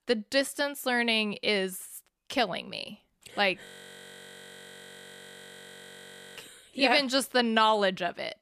the distance learning is killing me. Like, yeah. even just the knowledge of it